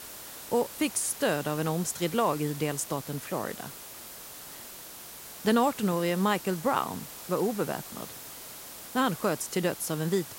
och fick stöd av en omstridd lag i delstaten Florida. Den 18-årige Michael Brown var obeväpnad när han sköts till döds av en vit